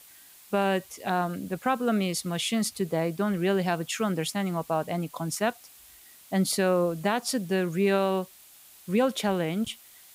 But um, the problem is, machines today don't really have a true understanding about any concept, and so that's the real, real challenge.